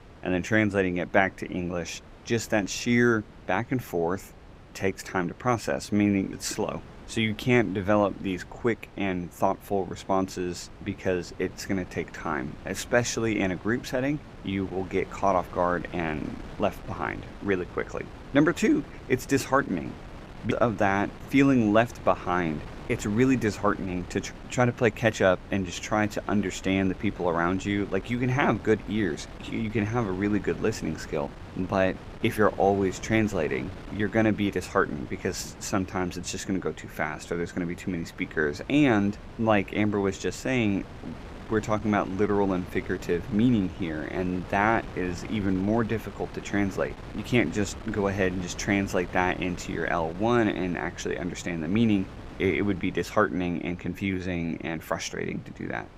and then translating it back to English. Just that sheer back and forth takes time to process, meaning it's slow. So you can't develop these quick and thoughtful responses because it's going to take time. Especially in a group setting, you will get caught off guard and left behind really quickly. Number two, it's disheartening because of that feeling left behind. It's really disheartening to try to play catch up and just try to understand the people around you. Like, you can have good ears, you can have a really good listening skill, but if you're always translating, you're going to be disheartened because sometimes it's just going to go too fast or there's going to be too many speakers. And like Amber was just saying, we're talking about literal and figurative meaning here, and that is even more difficult to translate. You can't just go ahead and just translate that into your L1 and actually understand the meaning. It would be disheartening and confusing and frustrating to do that.